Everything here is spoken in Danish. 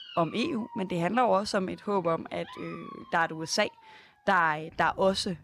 om EU, men det handler også om et håb om, at øh, der er et USA, der, er, der er også...